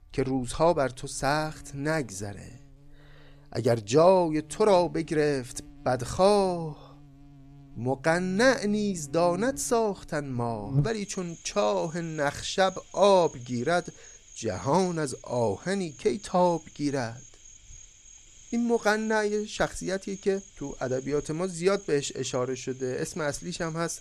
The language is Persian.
که روزها بر تو سخت نگذره اگر جای تو را بگرفت بدخواه مقنع نیز دانت ساختن ما ولی چون چاه نخشب آب گیرد جهان از آهنی کی تاب گیرد این مقنع شخصیتی که تو ادبیات ما زیاد بهش اشاره شده اسم اصلیش هم هست